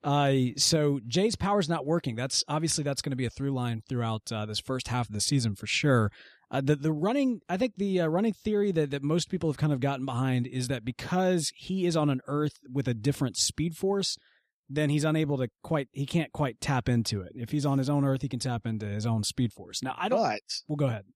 Uh so Jay's powers not working. That's obviously that's going to be a through line throughout uh, this first half of the season for sure. Uh, the the running, I think the uh, running theory that, that most people have kind of gotten behind is that because he is on an Earth with a different speed force, then he's unable to quite. He can't quite tap into it. If he's on his own Earth, he can tap into his own speed force. Now I don't. But, we'll go ahead.